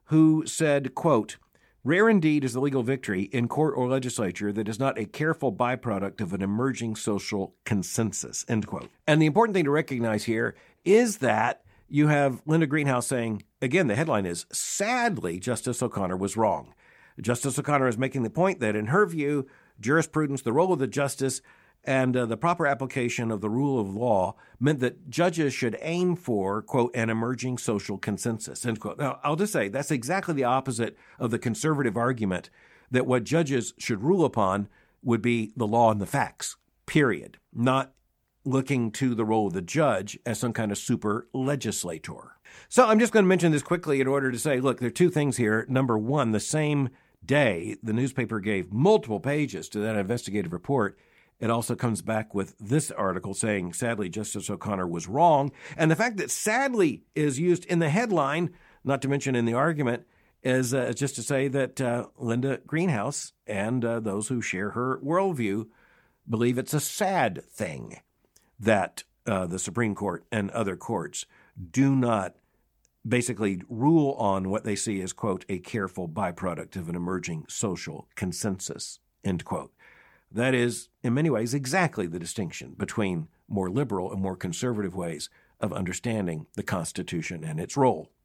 who said quote rare indeed is the legal victory in court or legislature that is not a careful byproduct of an emerging social consensus end quote and the important thing to recognize here is that you have Linda Greenhouse saying again the headline is sadly justice O'Connor was wrong Justice O'Connor is making the point that, in her view, jurisprudence, the role of the justice, and uh, the proper application of the rule of law meant that judges should aim for, quote, an emerging social consensus, end quote. Now, I'll just say that's exactly the opposite of the conservative argument that what judges should rule upon would be the law and the facts, period, not looking to the role of the judge as some kind of super legislator. So I'm just going to mention this quickly in order to say, look, there are two things here. Number one, the same day the newspaper gave multiple pages to that investigative report it also comes back with this article saying sadly justice o'connor was wrong and the fact that sadly is used in the headline not to mention in the argument is uh, just to say that uh, linda greenhouse and uh, those who share her worldview believe it's a sad thing that uh, the supreme court and other courts do not Basically, rule on what they see as, quote, a careful byproduct of an emerging social consensus, end quote. That is, in many ways, exactly the distinction between more liberal and more conservative ways of understanding the Constitution and its role,